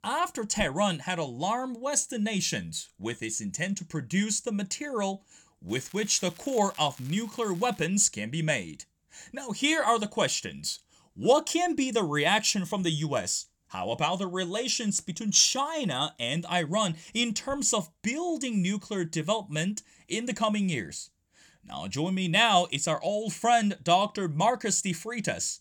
after Tehran had alarmed Western nations with its intent to produce the material with which the core of nuclear weapons can be made. Now, here are the questions What can be the reaction from the US? How about the relations between China and Iran in terms of building nuclear development in the coming years? Now join me now it's our old friend Dr. Marcus de Freitas.